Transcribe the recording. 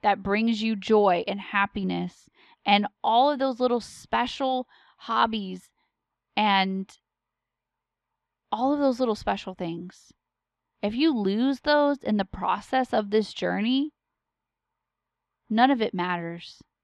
that brings you joy and happiness, and all of those little special hobbies and all of those little special things, if you lose those in the process of this journey, none of it matters,